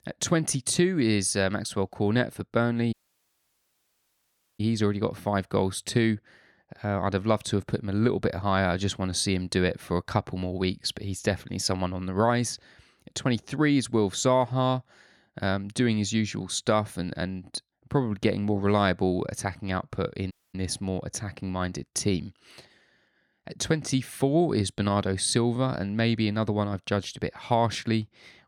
At 22 is uh, Maxwell Cornett for Burnley. He's already got five goals too. Uh, i'd have loved to have put him a little bit higher i just want to see him do it for a couple more weeks but he's definitely someone on the rise At 23 is wilf zaha um, doing his usual stuff and, and probably getting more reliable attacking output in this more attacking minded team at 24 is Bernardo Silva, and maybe another one I've judged a bit harshly.